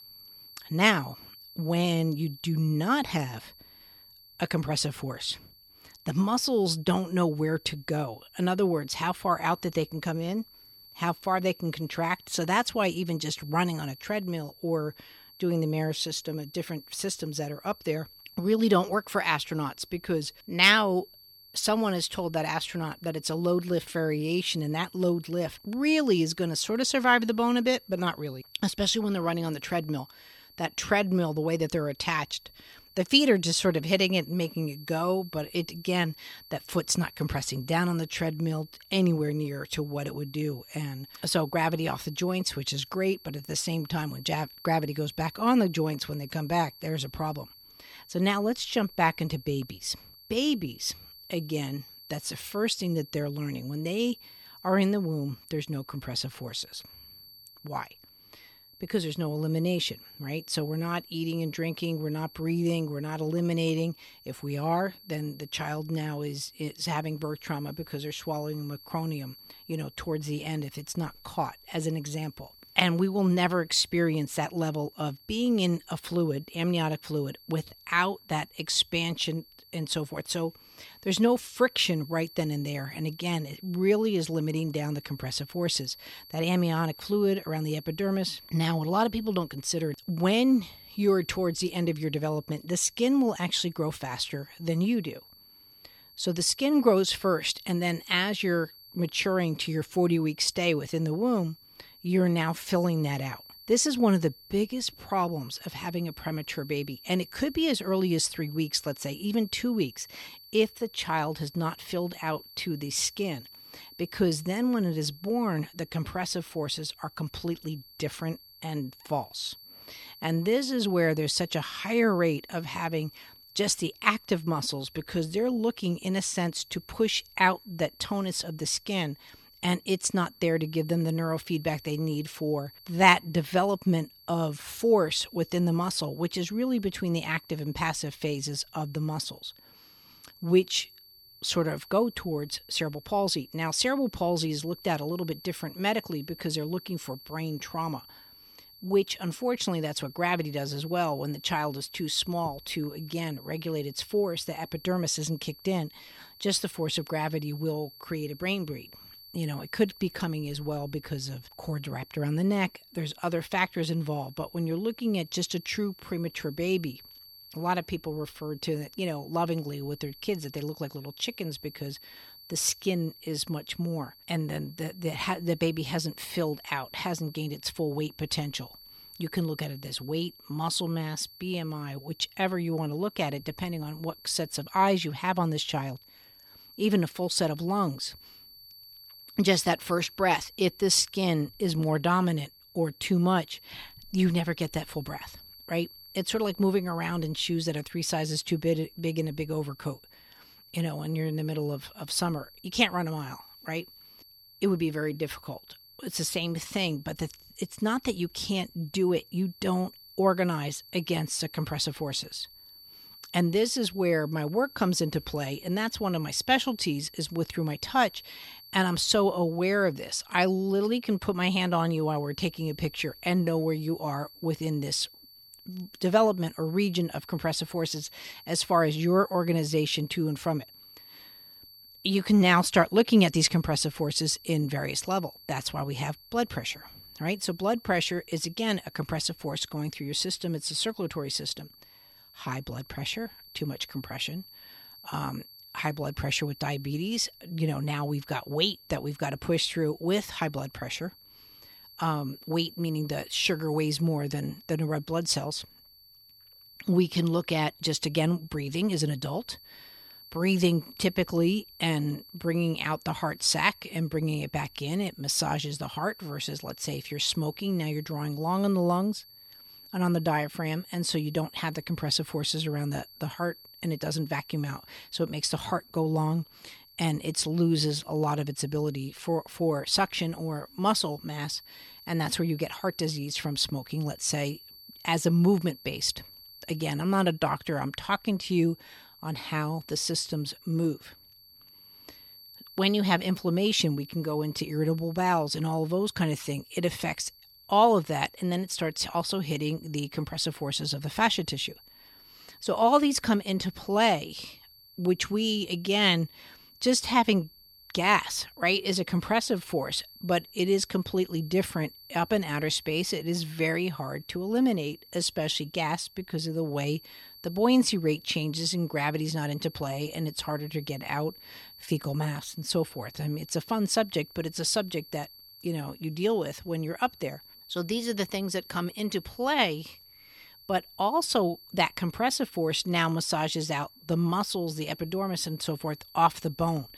Now, when you do not have a compressive force, the muscles don't know where to go. In other words, how far out that they can come in how far they can contract. So that's why even just running on a treadmill or doing the mirror system of different systems that are up there really don't work for astronauts because now someone has told that astronaut that it's a load lift variation and that load lift really is gonna sort of survive the bone a bit, but not really. Especially when they're running on the treadmill that treadmill the way that they're attached the feet are just sort of hitting it and making it go but it again that foot's not compressing down on the treadmill anywhere near to what it would do and so gravity off the joints which is great but at the same time when ja- gravity goes back on the joints when they come back there's a problem so now let's jump back into babies babies again that's the first thing that they're learning when they are in the womb there's no compressive forces why because there's no elimination, right? So we're not eating and drinking, we're not breathing, we're not eliminating. If we are, then the child now is is having birth trauma because they're swallowing meconium, you know, towards the end. If it's not caught, as an example. And we will never experience that level of being in a fluid, amniotic fluid, without that expansion and so forth. So there's no friction right then and there. And again, it really is limiting down the compressive forces. That amniotic fluid around the epidermis. Now, what a lot of people don't consider when you're towards the end of your development, the skin will actually grow faster than you do. So the skin grows first. And then as you're maturing to your 40 week stay within the womb, you're now filling that out. This is one of the biggest problems of having a premature baby. And it could be as early as three weeks, let's say, even two weeks, if the child has not filled out to the skin. Because then when it is born, the compressive forces are completely different and false. And this is where there's such a higher rate of having just the active muscles, because they're looking, in a sense, to push out that tonus of the skin. And it's not there to give them the neurofeedback they need for that development of force within the muscle, which is really between the active and passive phases of the muscles, which sort of go towards cerebral palsy. Now, cerebral palsy is looked at a little bit different medically because they're looking for brain trauma, which unfortunately, that's what gravity does as well. When the child is too small to, again, regulate its force, the epidermis isn't kicked in, just the force of gravity will create a brain breed you know it could be coming as well because of cords wrapped around the neck there's other factors involved but when you're looking at just a true premature baby a lot of people refer to it you know lovingly with their kids that they look like little chickens because the skin is much more and then that the, the baby hasn't filled out hasn't gained its full weight potential you can look at it as weight muscle mass bmi whichever you want to look at it depending on what sets of eyes you have on this child even a full set of lungs and just that first breath, if the skin is more dominant or too much, you never get that full breath, right? It's sort of like moving around in shoes that are three sizes too big in a big overcoat, you know, when you're in the middle of, of summer. You can't run a mile, right? It would be very difficult. It's the same thing, but the, it's not that you can't do it, you don't organize against the compressive forces and this is where my work comes into play and that's one of my specialties is with through my touch and i'm so aware of this i literally can put my hand on you while we're taking a picture and know where you are within this development or region of compressive forces as far as your organization to and from it you can now start looking at these compressive forces in various level that's why we have blood pressure right so blood pressure is again a compressive force going through your system it's a circulatory system high blood pressure, too much compression, um, high blood pressure with diabetes, you know, now we've got weight that we've got to push through with high blood pressure. Um, weight meaning the sugar weighs more than, than the red blood cells. We can look at just again, breathing as an adult, breathing typically and bringing out the heart sac and bringing it back in, it massages the heart versus let's say if you're smoking, now you're drawing long on the lungs and on the diaphragm and so you don't have the compressive forces around the, the heart and it doesn't vacuum out so it makes the heart go long and it loses a lot of its ability for, for suction or muscle mass and that's where you get heart disease from smoking let's say as a movement based again i'm not a doctor i'm talking to you on how the systems move when you have inflammation we can go into irritable bowels and all of those kind of things it affects all of that and then it starts also hitting the compressive forces of the fascia tissue. So all these come into play which we again just having gas, right, is a compressive force, but it is completely different up in outer space. It is very hard to eliminate, especially gas because of the way the buoyancy rate changes and gravity's not into play and it's harder to get out fecal mass and so forth. I mean it's a fun subject, but it's a subject that, you know, you deal with when you're up there so, these are the things that come into play, but also that compressive force now massages out the muscles, the epidermis, and so forth, off the bone.